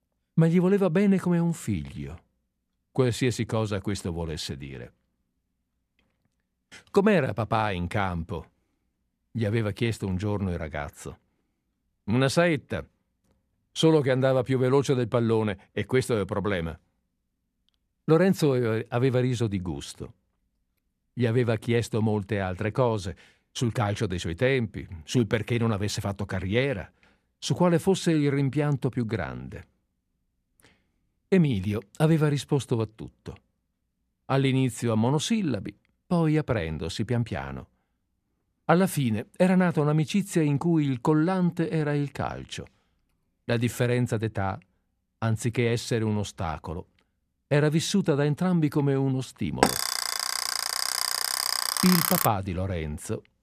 ma gli voleva bene come un figlio, qualsiasi cosa questo volesse dire. Com'era papà in campo? gli aveva chiesto un giorno il ragazzo. Una saetta, solo che andava più veloce del pallone, e questo è il problema. Lorenzo aveva riso di gusto. Gli aveva chiesto molte altre cose, sul calcio dei suoi tempi, sul perché non avesse fatto carriera, su quale fosse il rimpianto più grande. Emilio aveva risposto a tutto. All'inizio a monosillabi. Poi aprendosi pian piano. Alla fine era nata un'amicizia in cui il collante era il calcio. La differenza d'età, anziché essere un ostacolo, era vissuta da entrambi come uno stimolo. Il papà di Lorenzo